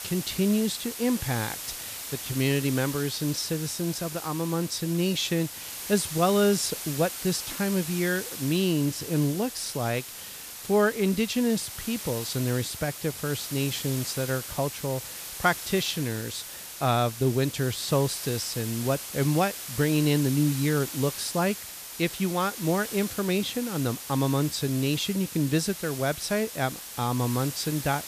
continues to impact the community members and citizens of the amauntine nation as well as what this time of year means and looks like for indigenous peoples and in their respective first nations that are cultural practitioners of the winter solstice and what, and what bringing in the new year looks like if you want more information on the Amamunsen Nation, you can visit their website at